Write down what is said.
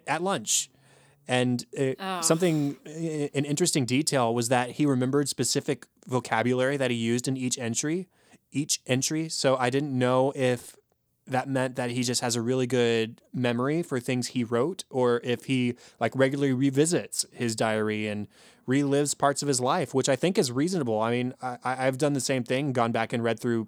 at lunch and it, oh. something an interesting detail was that he remembered specific vocabulary that he used in each entry each entry so i didn't know if that meant that he just has a really good memory for things he wrote or if he like regularly revisits his diary and relives parts of his life which i think is reasonable i mean I, i've done the same thing gone back and read through